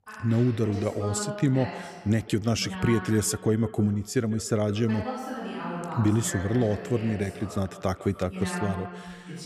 na udaru da osetimo, neki od naših prijatelja sa kojima komuniciramo i sarađujemo, bili su vrlo otvorni i rekli, znate, takva i takva stvar,